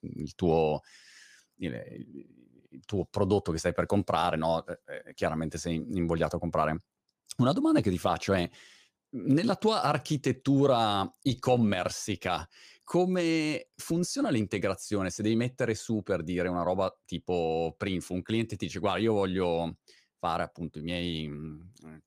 il, il, tuo, il, il tuo prodotto che stai per comprare, no? eh, chiaramente sei invogliato a comprare. Una domanda che ti faccio è, nella tua architettura e-commerce, come funziona l'integrazione? Se devi mettere su, per dire, una roba tipo prima, un cliente ti dice guarda, io voglio fare appunto i miei